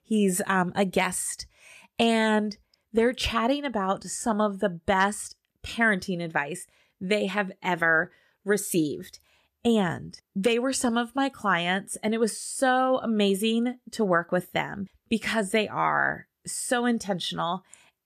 He's um, a guest and they're chatting about some of the best parenting advice they have ever received. And they were some of my clients and it was so amazing to work with them because they are so intentional.